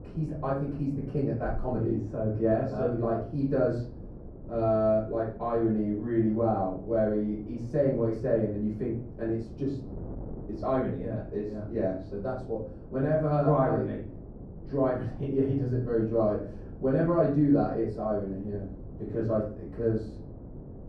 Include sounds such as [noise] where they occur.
he's the, I think he's the king at that comedy. [laughs] he's so king. Yeah, at so that, like yeah. he does uh, like irony really well. Where he, he's saying what he's saying, and you think, and it's just it's irony. Yeah, it? it's, yeah. yeah. So that's what whenever dry I, irony, dry [laughs] Yeah, he does it very dry. Whenever I do that, it's irony. Yeah, because I because